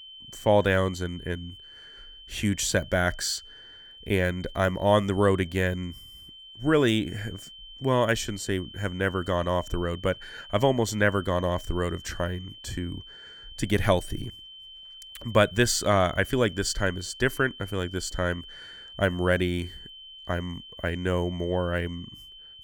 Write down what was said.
fall downs and, and huge setbacks and i'm on the road again really have, well i shouldn't say have never gone off the road but i've almost never gone off the road of trying to to get healthy but this uh, i feel like this time is different i feel like this time i'm ready i'm i know more i'm